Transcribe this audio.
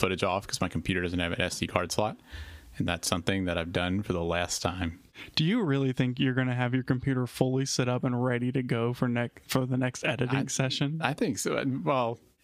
off because my computer doesn't have an SD card slot that's something that i've done for the last time do you really think you're gonna have your computer fully set up and ready to go for next for the next editing I th- session i think so well